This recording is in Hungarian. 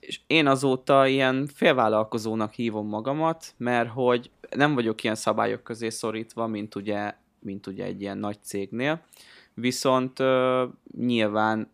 És én azóta ilyen félvállalkozónak hívom magamat, mert hogy nem vagyok ilyen szabályok közé szorítva, mint ugye mint ugye egy ilyen nagy cégnél, viszont ö, nyilván